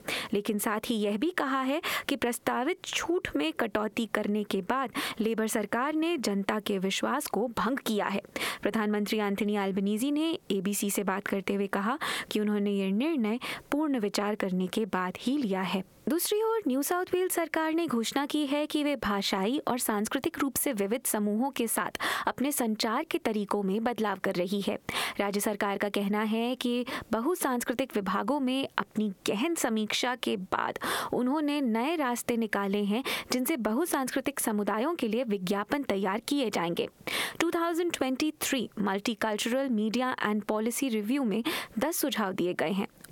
लेकिन साथ ही यह भी कहा है कि प्रस्तावित छूट में कटौती करने के बाद लेबर सरकार ने जनता के विश्वास को भंग किया है प्रधानमंत्री एंथनी अल्बनीज़ी ने एबीसी से बात करते हुए कहा कि उन्होंने यह निर्णय पूर्ण विचार करने के बाद ही लिया है दूसरी ओर न्यू साउथ वेल्स सरकार ने घोषणा की है कि वे भाषाई और सांस्कृतिक रूप से विविध समूहों के साथ अपने संचार के तरीकों में बदलाव कर रही है राज्य सरकार का कहना है कि बहु सांस्कृतिक विभागों में अपनी गहन समीक्षा के बाद उन्होंने नए रास्ते निकाले हैं जिनसे बहुसंस्कृतिक समुदायों के लिए विज्ञापन तैयार किए जाएंगे two thousand multicultural media and policy review में दस सुझाव दिए गए हैं